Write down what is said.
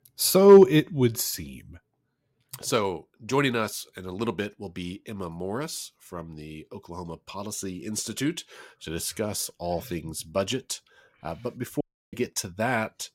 So it would seem. so joining us in a little bit will be Emma Morris from the Oklahoma Policy Institute to discuss all things budget. Uh, but before we get to that,